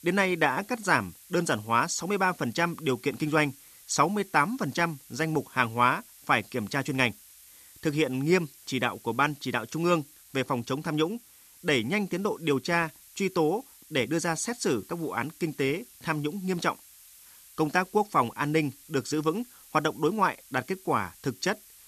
Đến nay đã cắt giảm, đơn giản hóa 63% điều kiện kinh doanh, 68% danh mục hàng hóa phải kiểm tra chuyên ngành. Thực hiện nghiêm chỉ đạo của ban chỉ đạo Trung ương về phòng chống tham nhũng, đẩy nhanh tiến độ điều tra, truy tố để đưa ra xét xử các vụ án kinh tế, tham nhũng nghiêm trọng công tác quốc phòng an ninh được giữ vững, hoạt động đối ngoại đạt kết quả thực chất,